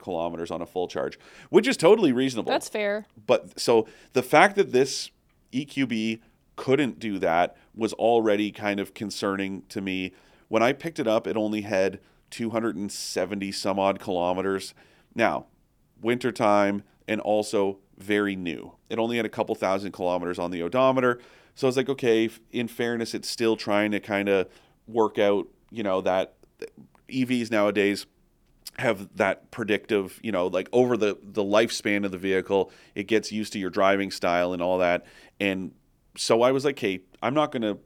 kilometers on a full charge, which is totally reasonable. That's fair. But so the fact that this EQB couldn't do that was already kind of concerning to me. When I picked it up, it only had 270 some odd kilometers. Now, wintertime and also very new. It only had a couple thousand kilometers on the odometer. So I was like, okay, in fairness, it's still trying to kind of work out you know that evs nowadays have that predictive you know like over the the lifespan of the vehicle it gets used to your driving style and all that and so i was like okay hey, i'm not going to